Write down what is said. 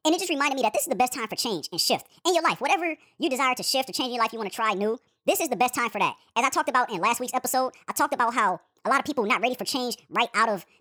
And it just reminded me that this is the best time for change and shift in your life. Whatever you desire to shift or change in your life, you want to try new, this is the best time for that as i talked about in last week's episode i talked about how a lot of people not ready for change right out of